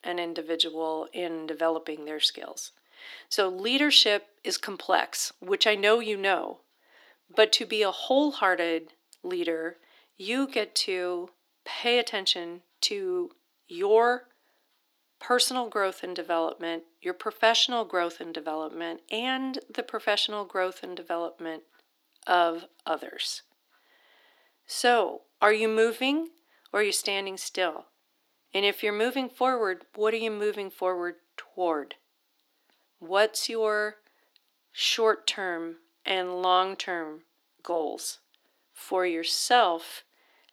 an individual in developing their skills. So, leadership is complex, which I know you know, but to be a wholehearted leader, you get to pay attention to your personal growth and development. Your professional growth and development, and the professional growth and development of others. So, are you moving or are you standing still? And if you're moving forward, what are you moving forward toward? What's your short term and long term goals for yourself